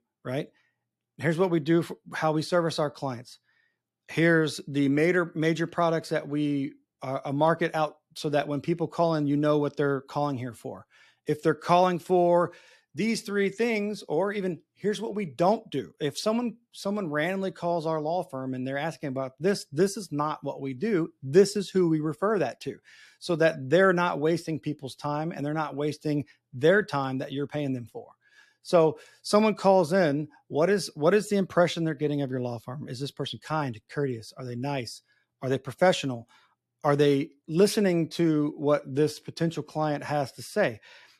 right? Here's what we do for how we service our clients. Here's the major major products that we uh, market out, so that when people call in, you know what they're calling here for. If they're calling for these three things or even here's what we don't do if someone someone randomly calls our law firm and they're asking about this this is not what we do this is who we refer that to so that they're not wasting people's time and they're not wasting their time that you're paying them for so someone calls in what is what is the impression they're getting of your law firm is this person kind courteous are they nice are they professional are they listening to what this potential client has to say